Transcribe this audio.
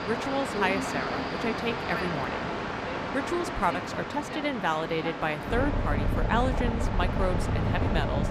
Rituals Hyacera, which I take every morning. Rituals products are tested and validated by a third party for allergens, microbes, and heavy metals,